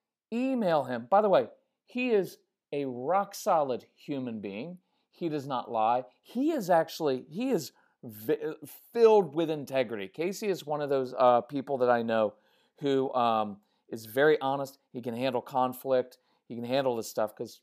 Email him, by the way, he is a rock solid human being. He does not lie. He is actually, he is v- filled with integrity. Casey is one of those uh, people that I know who um, is very honest, he can handle conflict, he can handle this stuff because